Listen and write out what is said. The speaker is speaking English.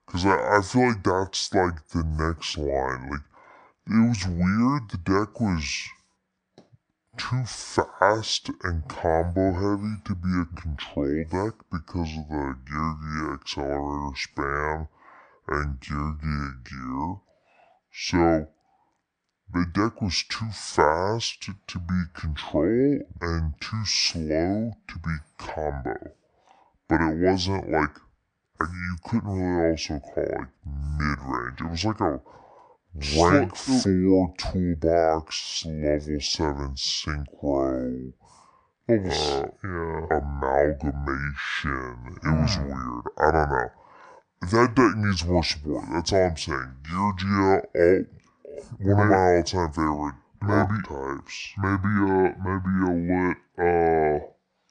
I, I feel like that's like the next line. Like it was weird. The deck was too fast and combo heavy to be a control deck because of the gear gear accelerator spam and gear gear gear. So the deck was too fast to be control and too slow to be combo. But it wasn't like you couldn't really also call like mid range. It was like a Just rank like, four it- toolbox level seven synchro levels uh, yeah amalgamation it mm. was weird i don't know that deck needs more support that's all i'm saying geargia all one May, of my all-time favorite maybe types maybe a maybe a lit uh